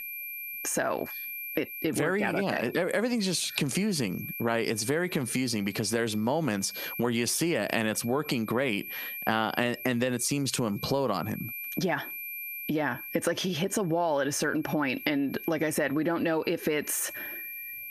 So it, it very, out okay. yeah, everything's just confusing, right? It's very confusing because there's moments where you see it and it's working great, uh, and, and then it seems to implode on him. Yeah, yeah, it's like he hits a wall at a certain point. And like I said, we don't know if it's